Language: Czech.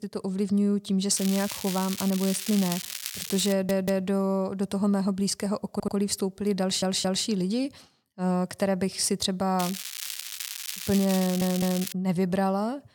to ovlivňuju tím, že se nějak chovám, anebo jestli ne, protože do, do toho mého blízkého okolí vstoupili další lidi, které bych si třeba úplně nevybrala,